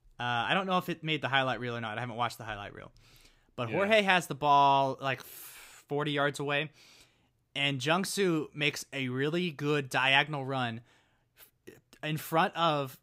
I don't know if it made the highlight reel or not. I haven't watched the highlight reel. But yeah. Jorge has the ball like forty yards away, and Jungsu makes a really good diagonal run in front of